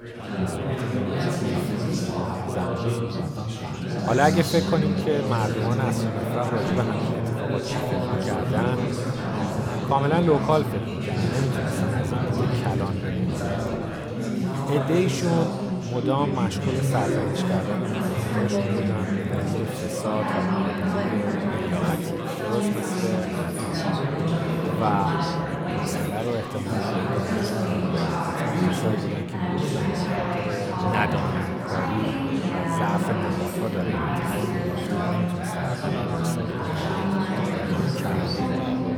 به صورت نیتیو این زبان صحبت میشده حالا اگه فکر کنیم که مردمان اصر مفرق راجب همین اتفاقات چی فکر میکردن کاملا لوکال فکر میکردن نمیتونستن از این دید کلان به موضوع نگاه کنن ادهیشون مدام مشغول سرزنش کردن حکومتاشون بودن به دلیل فساد و به دلیل بیلیاقتی درست مثل الان و مسئله رو احتمالا ایدولوژیک می دیدن. حتما کسایی بودن که می گفتن به خاطر ندانمکاری و ضعف نهادها ها داره این اتفاق ها می افته و نمی همه این مسائل رو در یک نگاه کلان ببینن.